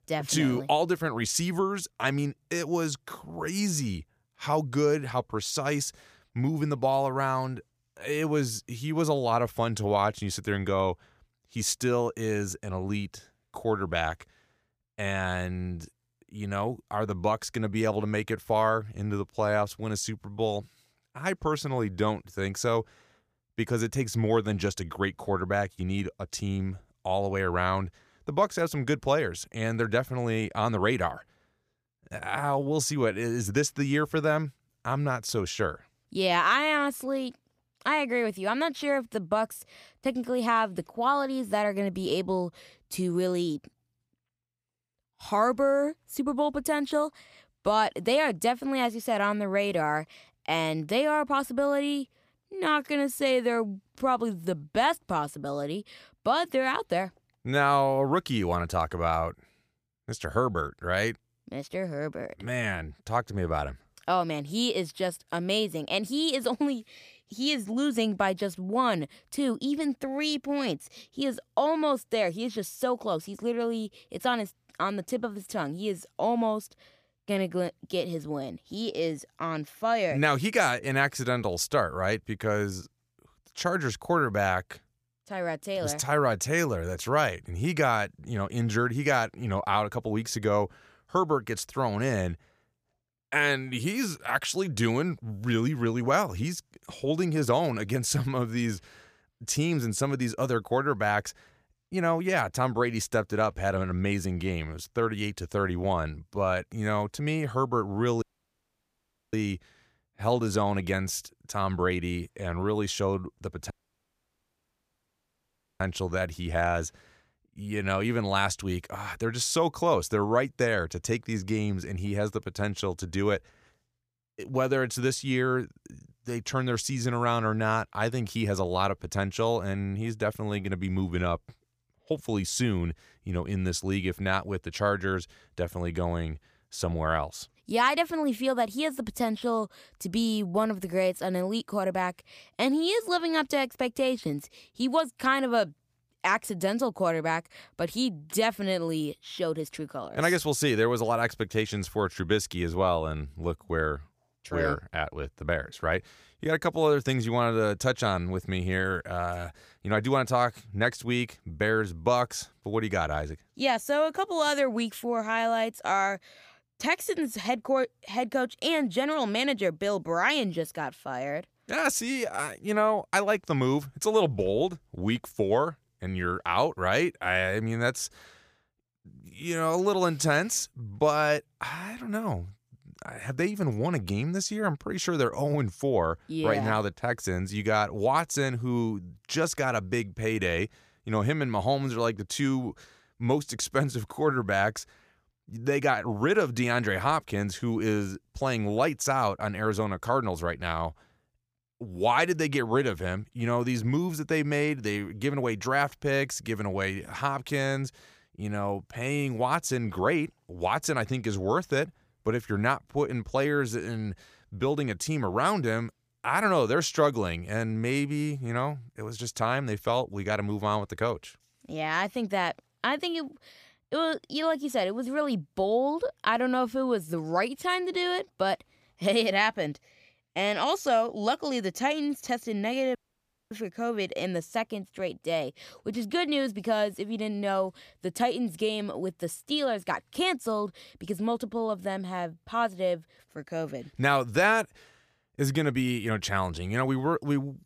definitely to all different receivers. I mean, it was crazy how good, how precise. Moving the ball around, it was he was a lot of fun to watch. And you sit there and go, he still is an elite quarterback. And you know, are the Bucks going to be able to make it far into the playoffs, win a Super Bowl? I personally don't think so, because it takes more than just a great quarterback. You need a team all the way around. The Bucks have some good players, and they're definitely on the radar. Uh, we'll see what is this the year for them? I'm not so sure. Yeah, I honestly I agree with you. I'm not sure if the Bucks technically have the qualities that are going to be able to really harbor Super Bowl potential, but they are definitely as you said on the radar and they are a possibility. Not going to say they're probably the best possibility, but they're out there. Now, a rookie you want to talk about, Mr. Herbert, right? Mr. Herbert. Man, talk to me about him. Oh man, he is just amazing, and he is only—he is losing by just one, two, even three points. He is almost there. He is just so close. He's literally—it's on his on the tip of his tongue. He is almost gonna gl- get his win. He is on fire. Now he got an accidental start, right? Because the Chargers quarterback Tyrod Taylor. Tyrod Taylor. That's right, and he got you know injured. He got you know out a couple weeks ago. Herbert gets thrown in. And he's actually doing really, really well. He's holding his own against some of these teams and some of these other quarterbacks. You know, yeah, Tom Brady stepped it up, had an amazing game. It was 38 to 31. But, you know, to me, Herbert really held his own against Tom Brady and really showed the potential that he has. You know, even last week, oh, they're just so close. They're right there to take these games, and he has the potential to do it. Whether it's this year they turn their season around or not, I think he has a lot of potential and he's definitely gonna be moving up hopefully soon, you know, in this league. If not with the Chargers, definitely going somewhere else. Yeah, I definitely feel that he has the potential to be one of the greats, an elite quarterback, and he is living up to expectations. He was kind of a accidental quarterback, but he definitely showed his true colors. And I guess we'll see. There was a lot of expectations for Trubisky as well, and look where we're at with the bears right you got a couple other things you wanted to touch on with me here uh, you know i do want to talk next week bears bucks but what do you got isaac yeah so a couple other week four highlights are texans head, court, head coach and general manager bill bryan just got fired yeah see I, you know i like the move it's a little bold week four and you're out right i, I mean that's you know a little intense but i don't know have they even won a game this year i'm pretty sure they're 0-4 yeah. right now the texans you got watson who just got a big payday you know him and mahomes are like the two most expensive quarterbacks they got rid of deandre hopkins who is playing lights out on arizona cardinals right now why did they get rid of him you know these moves that they made they giving away draft picks giving away hopkins you know paying watson great watson i think is worth it but if you're not putting players in building a team around him, I don't know, they're struggling and maybe, you know, it was just time they felt we got to move on with the coach. Yeah, I think that I think it it was, you know, like you said, it was really bold. I don't know if it was the right time to do it, but hey, it happened. And also, luckily the Titans tested negative for COVID in the second straight day, which is good news because if you didn't know, the Titans game with the Steelers got canceled because multiple of them have positive for COVID. Now, that is going to be, you know, challenging. You know, we were we